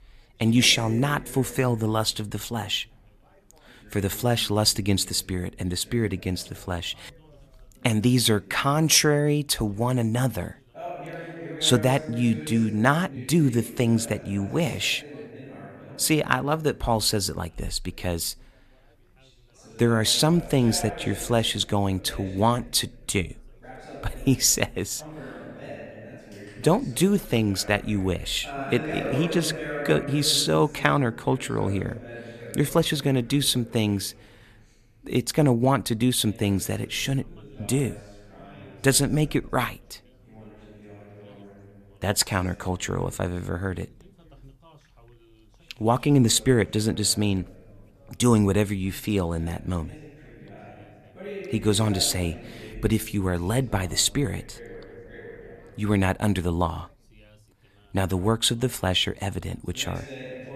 and you shall not fulfill the lust of the flesh for the flesh lusts against the spirit and the spirit against the flesh and these are contrary to one another so that you do not do the things that you wish see i love that paul says it like this because there are some things that your flesh is going to want to do but he says don't do things that you wish it, it he just He's so countercultural here. Your flesh is going to do some things. It's going to want to do some things that it shouldn't do. Doesn't make it right. That's countercultural, if I've ever heard it. Walking in the Spirit doesn't just mean doing whatever you feel in that moment. He goes on to say, but if you are led by the Spirit, you are not under the law. Now, the works of the flesh are evident, which are